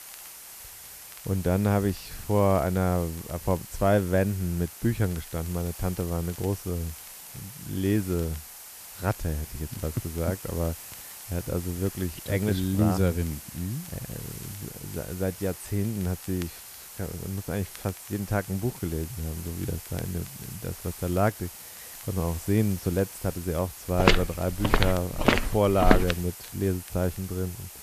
Und dann habe ich vor einer äh, vor zwei Wänden mit Büchern gestanden. Meine Tante war eine große Lese, Ratte, hätte ich jetzt fast gesagt, aber er hat also wirklich Englisch. Äh, seit, seit Jahrzehnten hat sie ich kann, muss eigentlich fast jeden Tag ein Buch gelesen haben, so wie das da in dem, das, was da lag. Die, konnte man auch sehen, zuletzt hatte sie auch zwei oder drei Bücher auf Vorlage mit Lesezeichen drin und